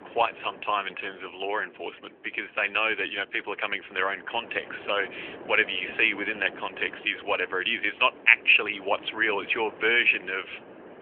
quite some time in terms of law enforcement because they know that you know people are coming from their own context. So whatever you see within that context is whatever it is, it's not actually what's real. It's your version of